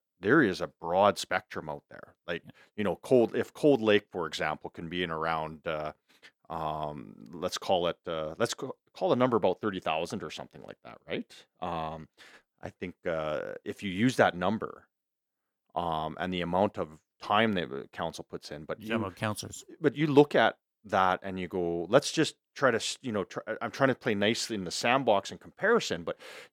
there is a broad spectrum out there like you know cold if cold lake for example can be in around uh, um, let's call it, uh, let's co- call the number about 30,000 or something like that. Right. Um, I think, uh, if you use that number, um, and the amount of time the council puts in, but you, but you look at that and you go, let's just try to, you know, tr- I'm trying to play nicely in the sandbox in comparison, but